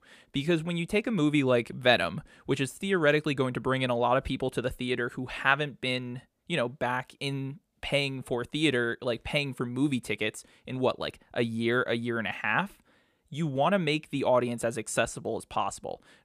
Because when you take a movie like Venom, which is theoretically going to bring in a lot of people to the theater who haven't been, you know, back in paying for theater, like paying for movie tickets in what, like a year, a year and a half you want to make the audience as accessible as possible